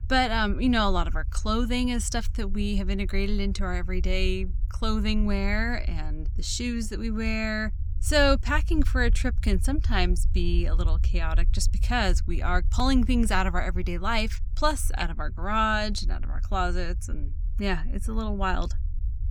But um, you know, a lot of our clothing is stuff that we have integrated into our everyday clothing wear and the shoes that we wear. So, packing for a trip can sometimes be a little chaotic just because we are pulling things out of our everyday life, plus out of our garage and out of our closets. And yeah, it's a little wild.